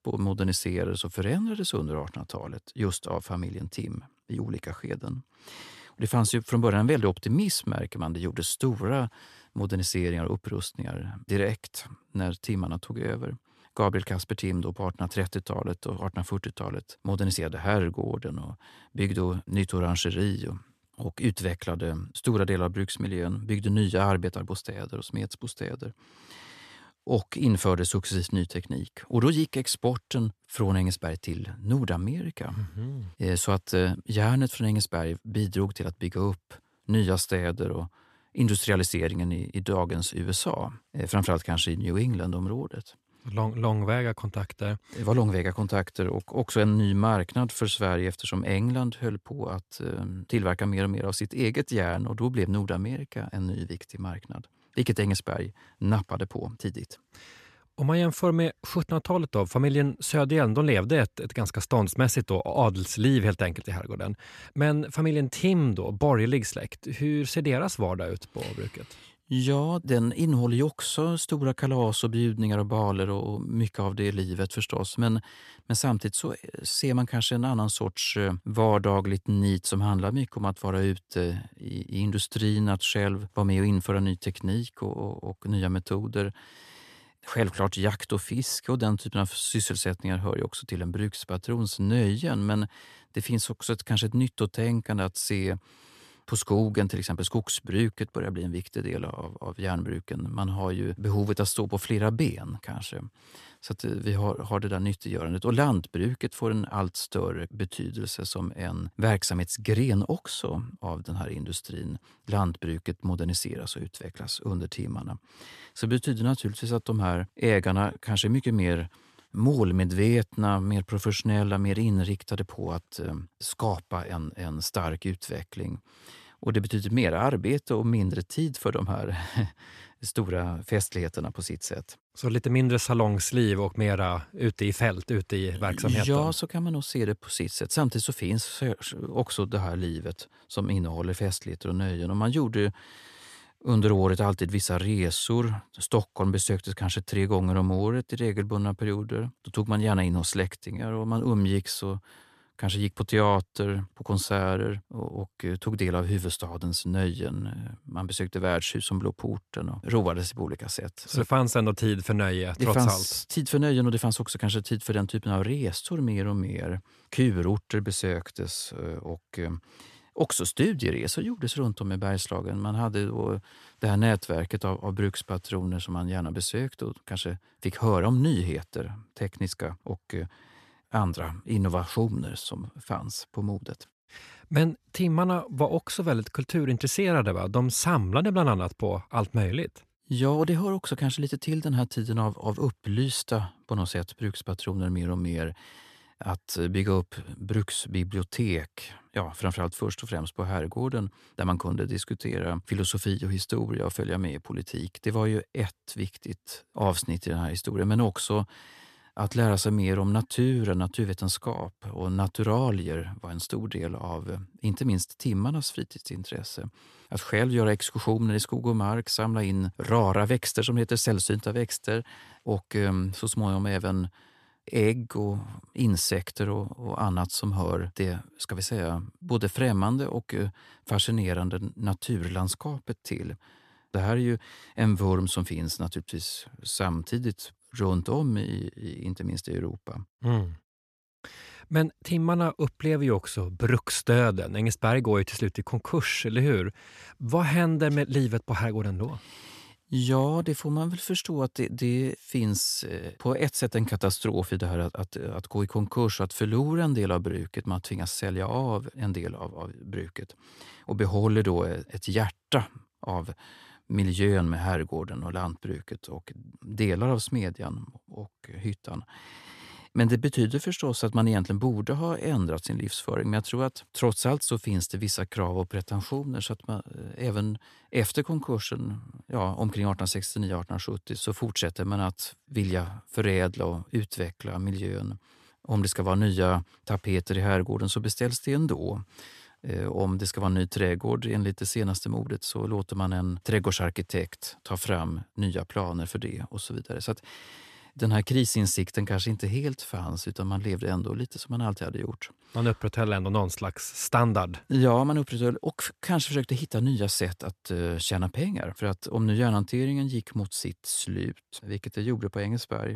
och moderniserades och förändrades under 1800-talet just av familjen Tim i olika skeden. Och det fanns ju från början en väldig optimism märker man. Det gjordes stora moderniseringar och upprustningar direkt när timmarna tog över. Gabriel Kasper Tim då på 1830-talet och 1840-talet moderniserade herrgården och byggde nytt orangeri och, och utvecklade stora delar av bruksmiljön. Byggde nya arbetarbostäder och smedsbostäder och införde successivt ny teknik. Och Då gick exporten från Ängelsberg till Nordamerika. Mm-hmm. Så att Järnet från Ängelsberg bidrog till att bygga upp nya städer och industrialiseringen i, i dagens USA. Framförallt kanske i New England-området. Lång, långväga kontakter? Det var långväga kontakter och också en ny marknad för Sverige eftersom England höll på att tillverka mer och mer av sitt eget järn och då blev Nordamerika en ny viktig marknad. Vilket Engelsberg nappade på tidigt. Om man jämför med 1700-talet, då, familjen Söderhielm levde ett, ett ganska ståndsmässigt adelsliv helt enkelt i härgården. Men familjen Tim, då, borgerlig släkt, hur ser deras vardag ut på bruket? Ja, den innehåller ju också stora kalas och bjudningar och baler och mycket av det i livet förstås. Men, men samtidigt så ser man kanske en annan sorts vardagligt nit som handlar mycket om att vara ute i, i industrin, att själv vara med och införa ny teknik och, och, och nya metoder. Självklart jakt och fiske och den typen av sysselsättningar hör ju också till en brukspatrons nöjen men det finns också ett, kanske ett nyttotänkande att se på skogen, till exempel skogsbruket börjar bli en viktig del av, av järnbruken. Man har ju behovet att stå på flera ben kanske. Så att vi har, har det där nyttiggörandet och lantbruket får en allt större betydelse som en verksamhetsgren också av den här industrin. Landbruket moderniseras och utvecklas under timmarna. Så det betyder naturligtvis att de här ägarna kanske är mycket mer målmedvetna, mer professionella, mer inriktade på att skapa en, en stark utveckling. Och det betyder mer arbete och mindre tid för de här stora festligheterna på sitt sätt. Så lite mindre salongsliv och mera ute i fält, ute i verksamheten? Ja, så kan man nog se det på sitt sätt. Samtidigt så finns också det här livet som innehåller festligheter och nöjen. Och man gjorde... Under året alltid vissa resor. Stockholm besöktes kanske tre gånger om året i regelbundna perioder. Då tog man gärna in hos släktingar och man umgicks och kanske gick på teater, på konserter och, och, och tog del av huvudstadens nöjen. Man besökte värdshus som Blå porten och roades på olika sätt. Så det fanns ändå tid för nöje, trots allt? Det fanns allt. tid för nöjen och det fanns också kanske tid för den typen av resor mer och mer. Kurorter besöktes och Också studieresor gjordes runt om i Bergslagen. Man hade då det här nätverket av, av brukspatroner som man gärna besökte och kanske fick höra om nyheter, tekniska och eh, andra innovationer som fanns på modet. Men timmarna var också väldigt kulturintresserade, va? de samlade bland annat på allt möjligt? Ja, och det hör också kanske lite till den här tiden av, av upplysta på något sätt brukspatroner mer och mer. Att bygga upp bruksbibliotek, ja framförallt först och främst på herrgården, där man kunde diskutera filosofi och historia och följa med i politik. Det var ju ett viktigt avsnitt i den här historien, men också att lära sig mer om naturen, naturvetenskap och naturalier var en stor del av inte minst timmarnas fritidsintresse. Att själv göra exkursioner i skog och mark, samla in rara växter som heter, sällsynta växter och så småningom även ägg och insekter och, och annat som hör det, ska vi säga, både främmande och fascinerande naturlandskapet till. Det här är ju en vurm som finns naturligtvis samtidigt runt om i, i inte minst i Europa. Mm. Men timmarna upplever ju också bruksdöden. Engesberg går ju till slut i konkurs, eller hur? Vad händer med livet på härgården? då? Ja, det får man väl förstå att det, det finns på ett sätt en katastrof i det här att, att, att gå i konkurs, och att förlora en del av bruket, man tvingas sälja av en del av, av bruket. Och behåller då ett hjärta av miljön med herrgården och lantbruket och delar av smedjan och hyttan. Men det betyder förstås att man egentligen borde ha ändrat sin livsföring. Men jag tror att trots allt så finns det vissa krav och pretensioner så att man även efter konkursen, ja, omkring 1869-1870, så fortsätter man att vilja förädla och utveckla miljön. Om det ska vara nya tapeter i härgården så beställs det ändå. Om det ska vara en ny trädgård enligt det senaste mordet så låter man en trädgårdsarkitekt ta fram nya planer för det och så vidare. Så att den här krisinsikten kanske inte helt fanns utan man levde ändå lite som man alltid hade gjort. Man upprätthöll ändå någon slags standard? Ja, man upprätthöll och kanske försökte hitta nya sätt att uh, tjäna pengar. För att om nu gick mot sitt slut, vilket det gjorde på Engelsberg